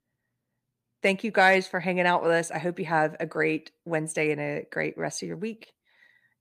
Thank you guys for hanging out with us. I hope you have a great Wednesday and a great rest of your week.